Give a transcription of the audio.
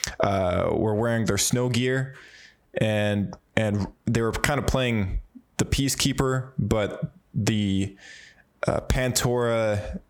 uh were wearing their snow gear and and they were kind of playing the peacekeeper but the uh, Pantora